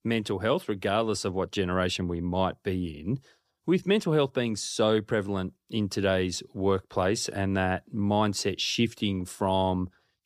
mental health, regardless of what generation we might be in. With mental health being so prevalent in today's workplace and that mindset shifting from,